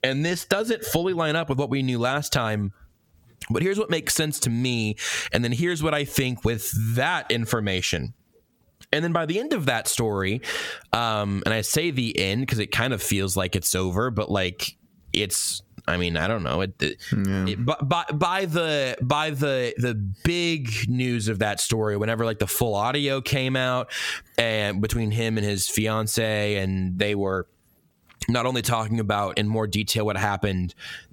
and this doesn't fully line up with what we knew last time but here's what makes sense to me and then here's what i think with that information and then by the end of that story um and i say the end cuz it kind of feels like it's over but like it's I mean, I don't know. It, but yeah. by, by the by the the big news of that story, whenever like the full audio came out, and between him and his fiance, and they were not only talking about in more detail what happened